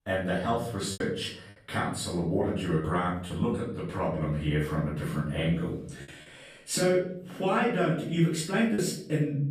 and the Health Research Council awarded you a grant to look at the problem here from a different angle. So. Why don't you've explained this in